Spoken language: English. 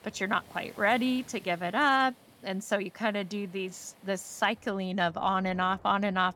but you're not quite ready to give it up, and so you kind of do these this cycling of on and off, on and